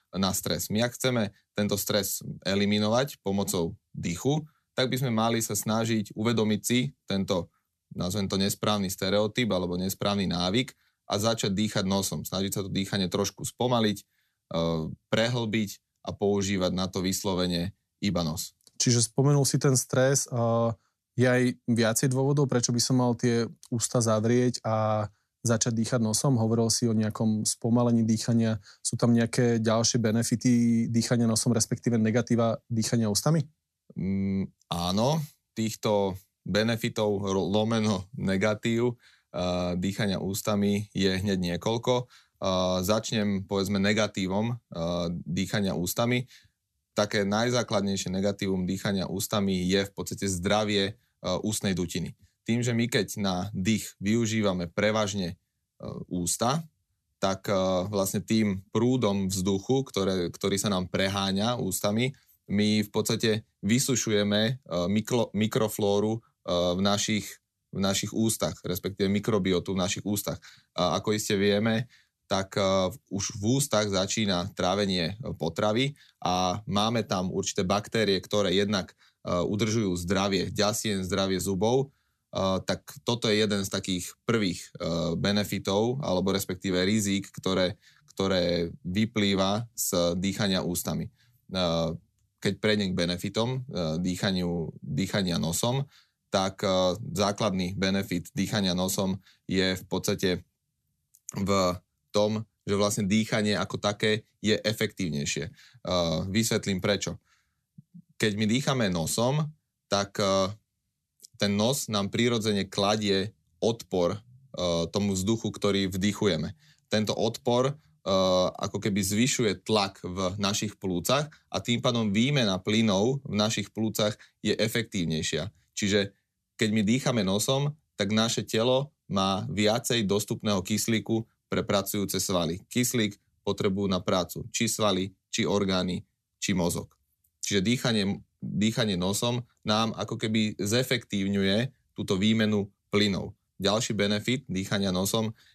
na stres. My ak chceme tento stres eliminovať pomocou dýchu, tak by sme mali sa snažiť uvedomiť si tento, nazvem to, nesprávny stereotyp alebo nesprávny návyk a začať dýchať nosom. Snažiť sa to dýchanie trošku spomaliť, prehlbiť a používať na to vyslovenie iba nos. Čiže spomenul si ten stres je aj viacej dôvodov, prečo by som mal tie ústa zavrieť a Začať dýchať nosom, hovoril si o nejakom spomalení dýchania, sú tam nejaké ďalšie benefity dýchania nosom, respektíve negatíva dýchania ústami? Mm, áno, týchto benefitov lomeno negatív uh, dýchania ústami je hneď niekoľko. Uh, začnem povedzme negatívom uh, dýchania ústami. Také najzákladnejšie negatívum dýchania ústami je v podstate zdravie uh, ústnej dutiny. Tým, že my keď na dých využívame prevažne ústa, tak vlastne tým prúdom vzduchu, ktoré, ktorý sa nám preháňa ústami, my v podstate vysušujeme mikro, mikroflóru v našich, v našich ústach, respektíve mikrobiotu v našich ústach. A ako iste vieme, tak už v ústach začína trávenie potravy a máme tam určité baktérie, ktoré jednak udržujú zdravie ďasien, zdravie zubov, Uh, tak toto je jeden z takých prvých uh, benefitov alebo respektíve rizík, ktoré, ktoré vyplýva z dýchania ústami. Uh, keď prejdem k benefitom uh, dýchaniu, dýchania nosom, tak uh, základný benefit dýchania nosom je v podstate v tom, že vlastne dýchanie ako také je efektívnejšie. Uh, vysvetlím prečo. Keď my dýchame nosom, tak... Uh, ten nos nám prirodzene kladie odpor e, tomu vzduchu, ktorý vdychujeme. Tento odpor e, ako keby zvyšuje tlak v našich plúcach a tým pádom výmena plynov v našich plúcach je efektívnejšia. Čiže keď my dýchame nosom, tak naše telo má viacej dostupného kyslíku pre pracujúce svaly. Kyslík potrebujú na prácu, či svaly, či orgány, či mozog. Čiže dýchanie... Dýchanie nosom nám ako keby zefektívňuje túto výmenu plynov. Ďalší benefit dýchania nosom